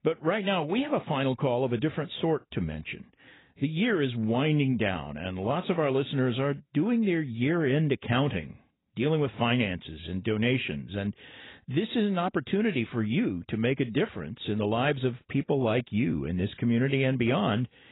But right now, we have a final call of a different sort to mention the year is winding down and lots of our listeners are doing their year-end accounting dealing with finances and donations and this is an opportunity for you to make a difference in the lives of people like you in this community and beyond